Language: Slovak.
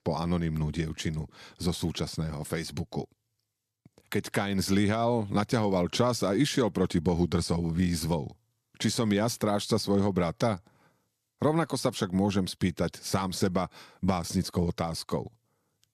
po anonimnú dievčinu zo súčasného Facebooku. Keď Kain zlyhal, naťahoval čas a išiel proti Bohu drsou výzvou. Či som ja strážca svojho brata? Rovnako sa však môžem spýtať sám seba básnickou otázkou